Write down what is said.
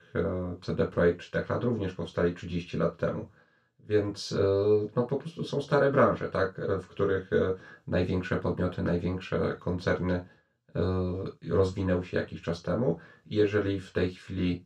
y, CD Projekt czy Techland, również powstali 30 lat temu. Więc y, no, po prostu są stare branże, tak, w których y, największe podmioty, największe koncerny. Rozwinęł się jakiś czas temu. Jeżeli w tej chwili